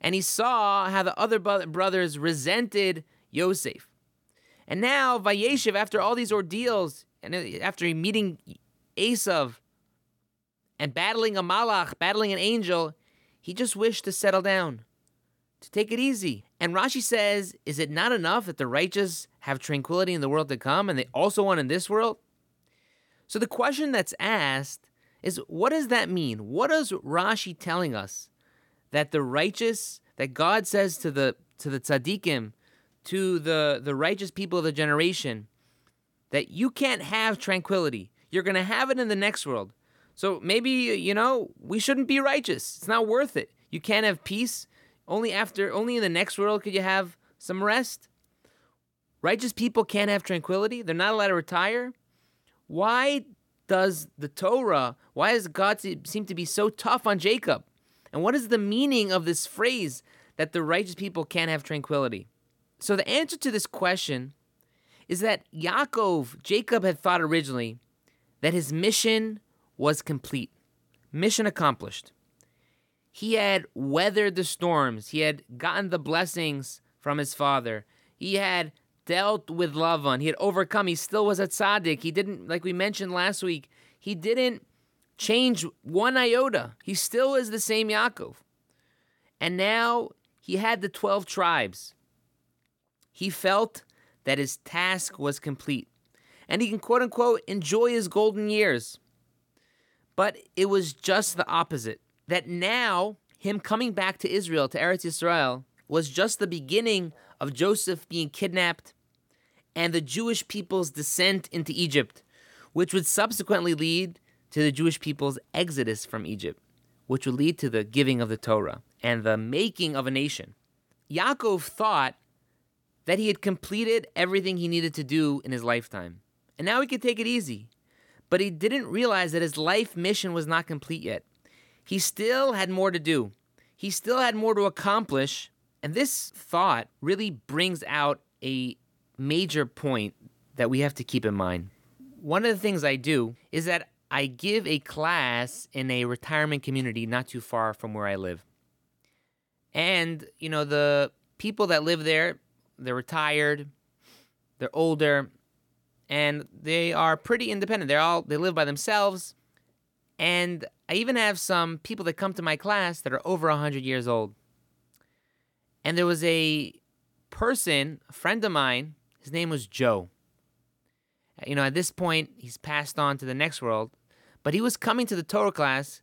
and he saw how the other brothers resented Yosef, and now Vayeshev after all these ordeals and after meeting Esav and battling a malach, battling an angel. He just wished to settle down, to take it easy. And Rashi says, "Is it not enough that the righteous have tranquility in the world to come, and they also want in this world?" So the question that's asked is, "What does that mean? What is Rashi telling us that the righteous, that God says to the to the tzaddikim, to the, the righteous people of the generation, that you can't have tranquility; you're going to have it in the next world?" So maybe you know we shouldn't be righteous. It's not worth it. You can't have peace only after only in the next world could you have some rest. Righteous people can't have tranquility. They're not allowed to retire. Why does the Torah, why does God seem to be so tough on Jacob? And what is the meaning of this phrase that the righteous people can't have tranquility? So the answer to this question is that Yaakov, Jacob had thought originally that his mission was complete. Mission accomplished. He had weathered the storms. He had gotten the blessings from his father. He had dealt with Lavan. He had overcome. He still was at Tzaddik. He didn't, like we mentioned last week, he didn't change one iota. He still is the same Yaakov. And now he had the 12 tribes. He felt that his task was complete. And he can, quote-unquote, enjoy his golden years. But it was just the opposite. That now, him coming back to Israel, to Eretz Yisrael, was just the beginning of Joseph being kidnapped and the Jewish people's descent into Egypt, which would subsequently lead to the Jewish people's exodus from Egypt, which would lead to the giving of the Torah and the making of a nation. Yaakov thought that he had completed everything he needed to do in his lifetime, and now he could take it easy. But he didn't realize that his life mission was not complete yet. He still had more to do. He still had more to accomplish. And this thought really brings out a major point that we have to keep in mind. One of the things I do is that I give a class in a retirement community not too far from where I live. And, you know, the people that live there, they're retired, they're older. And they are pretty independent. They're all they live by themselves. And I even have some people that come to my class that are over 100 years old. And there was a person, a friend of mine, his name was Joe. You know, at this point, he's passed on to the next world, but he was coming to the Torah class